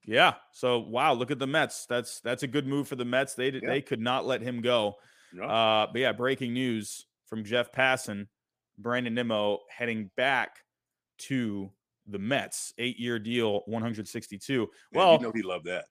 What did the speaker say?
yeah so wow look at the mets that's that's a good move for the mets they did, yeah. they could not let him go no. uh but yeah breaking news from jeff passon brandon nimmo heading back to the mets eight-year deal 162 Man, well know he loved that